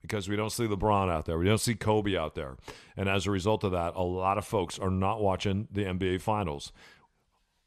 because we don't see LeBron out there. We don't see Kobe out there. And as a result of that, a lot of folks are not watching the NBA finals.